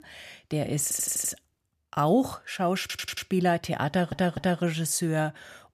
Der ist auch Schauspieler, Theaterregisseur